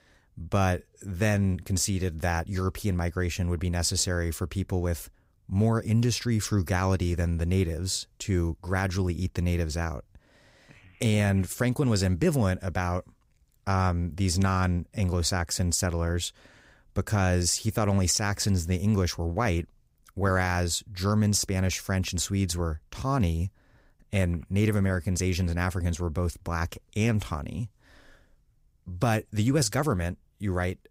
But then conceded that European migration would be necessary for people with more industry frugality than the natives to gradually eat the natives out. And Franklin was ambivalent about um, these non Anglo-Saxon settlers because he thought only Saxons and the English were white, whereas German, Spanish, French, and Swedes were tawny, and Native Americans, Asians, and Africans were both black and tawny. But the U.S. government. You write,